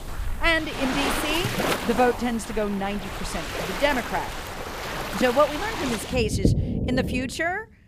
And in DC, the vote tends to go 90% for the Democrat. So, what we learned from this case is in the future,